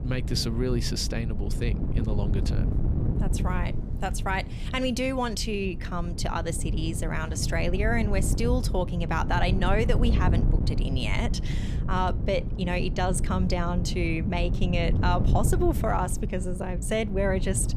make this a really sustainable thing in the longer term. That's right. That's right. And we do want to come to other cities around Australia. And we're still talking about that. I know that we haven't booked it in yet. Uh, but, you know, it does come down to making it uh, possible for us because, as I've said, we're just.